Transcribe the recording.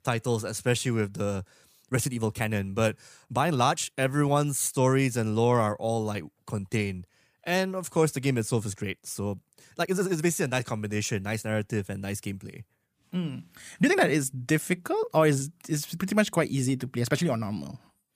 titles, especially with the Resident Evil canon. But by and large, everyone's stories and lore are all like contained. And of course, the game itself is great. So, like, it's, it's basically a nice combination, nice narrative and nice gameplay. Mm. Do you think that it's difficult or is it's pretty much quite easy to play, especially on normal?